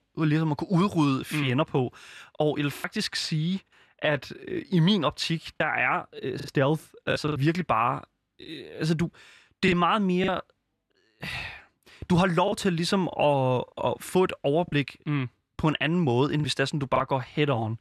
ligesom at kunne udrydde fjender mm. på og jeg vil faktisk sige, at øh, i min optik der er stealth altså virkelig bare øh, altså du, det er meget mere du har lov til ligesom at, at få et overblik mm. på en anden måde end hvis det er sådan du bare går head on.